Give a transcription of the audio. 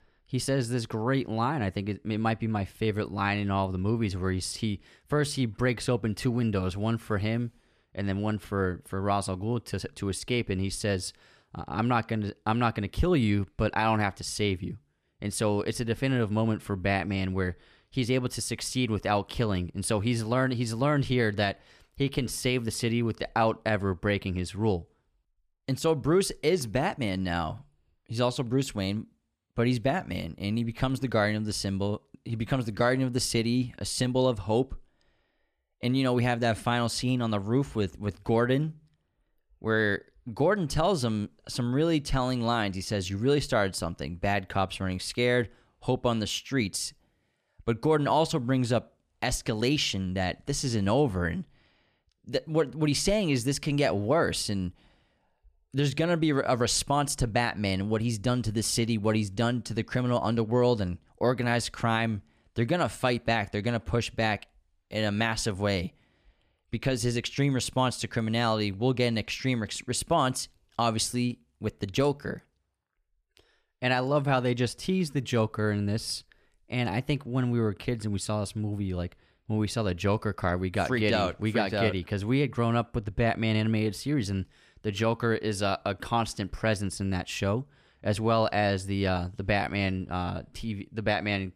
he says this great line I think it might be my favorite line in all of the movies where he's, he first he breaks open two windows one for him and then one for for Ra's al Ghul to to escape and he says I'm not gonna I'm not gonna kill you but I don't have to save you and so it's a definitive moment for Batman where he's able to succeed without killing and so he's learned he's learned here that he can save the city without ever breaking his rule and so Bruce is Batman now he's also Bruce Wayne but he's Batman and he becomes the guardian of the symbol, he becomes the guardian of the city, a symbol of hope. And you know, we have that final scene on the roof with with Gordon where Gordon tells him some really telling lines. He says, "You really started something. Bad cops running scared, hope on the streets." But Gordon also brings up escalation that this isn't over and that what what he's saying is this can get worse and there's going to be a response to Batman what he's done to the city, what he's done to the criminal underworld and organized crime. They're going to fight back. They're going to push back in a massive way. Because his extreme response to criminality will get an extreme res- response, obviously with the Joker. And I love how they just tease the Joker in this. And I think when we were kids and we saw this movie, like when we saw the Joker car, we got freaked giddy. Out. We freaked got out. giddy because we had grown up with the Batman animated series and the Joker is a, a constant presence in that show, as well as the uh, the Batman uh, TV, the Batman